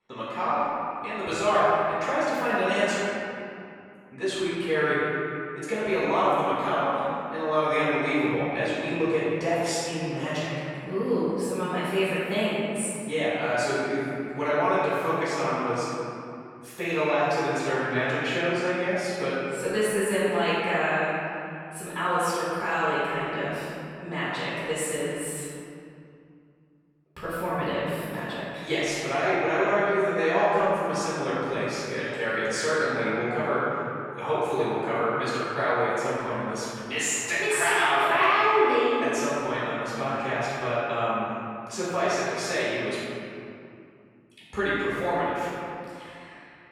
the macabre, and the bizarre, and tries to find an answer. And this week, Carrie, it's going to be a lot of the macabre and a lot of the unbelievable as we look at deaths in magic. Ooh, some of my favorite things. Yeah, uh, so th- what I wanted to focus on was. Fatal accidents during magic shows, I guess, but so this isn't like uh, some Aleister Crowley kind of magic. This is performative magic. Yes, but I but I would argue that they all come from a similar place, uh, Carrie. And certainly, we'll cover. Hopefully, we'll cover Mister Crowley at some point on this Mister Crowley at some point on this podcast. But um, suffice it to say, he was pretty performative.